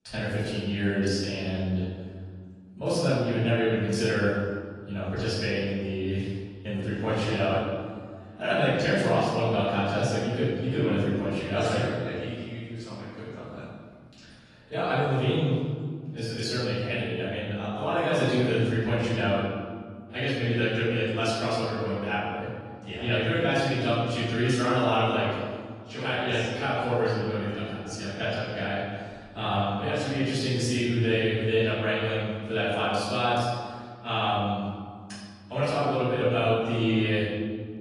10 or 15 years. And most of them you would never even consider... You know, participating in the in the three point shootout. I, don't, I mean, like Terrence Ross won a dunk contest. Like he could he could win a three point shootout. That's right? true. Yeah, he he he was someone who could have done that. Yeah, I mean, Levine is is certainly a candidate. I mean, a, a lot of the guys that do the three point shootout. I guess maybe like the, there'd be like less crossover going that way. Yeah, you know, like there are guys who can dunk and shoot threes. There aren't a lot of like Ky, you know, like Kyle Korver is going to go do the dunk contest. You right. know like that type of guy. um But yeah, it should be interesting to see who they who they end up wrangling for that final spot. Um, I want to talk a little bit about the